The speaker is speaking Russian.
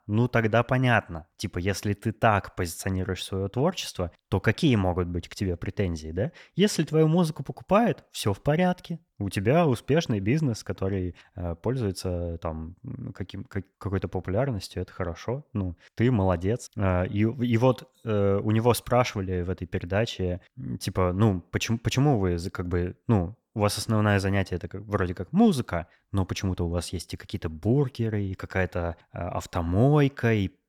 ну тогда понятно. Типа если ты так позиционируешь свое творчество, то какие могут быть к тебе претензии, да? Если твою музыку покупают, все в порядке. У тебя успешный бизнес, который э, пользуется там каким как, какой-то популярностью, это хорошо, ну ты молодец, э, и и вот э, у него спрашивали в этой передаче типа ну почему почему вы как бы ну у вас основное занятие это как, вроде как музыка, но почему-то у вас есть и какие-то бургеры, и какая-то э, автомойка, и,